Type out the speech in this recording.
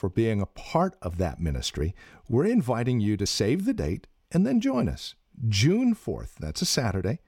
being a part of that ministry, we're inviting you to save the date and then join us. June 4th that's a Saturday